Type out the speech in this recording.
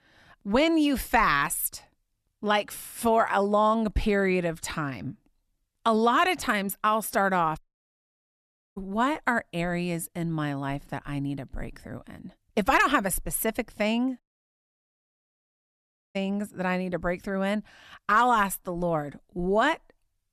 When you fast, like for a long period of time a lot of times i'll start off what are areas in my life that i need a breakthrough in if i don't have a specific thing things that i need a breakthrough in i'll ask the lord what